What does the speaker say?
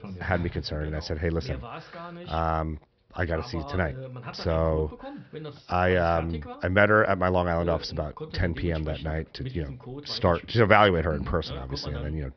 had me concerned. And I said, Hey, listen, um, I got to see you tonight. So I, um, I met her at my Long Island office about 10 p.m. that night to, you know, start to evaluate her in person, obviously, and then, you know,